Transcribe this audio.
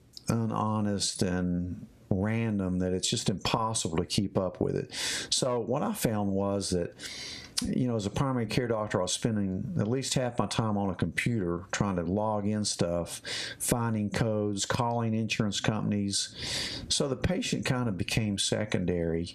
unhonest and random that it's just impossible to keep up with it so what i found was that you know as a primary care doctor i was spending at least half my time on a computer trying to log in stuff finding codes calling insurance companies so, the patient kind of became secondary,